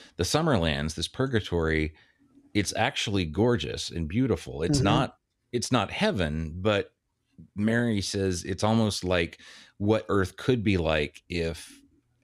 the Summerlands, this purgatory, it's actually gorgeous and beautiful. It's mm-hmm. not it's not heaven, but Mary says it's almost like what Earth could be like if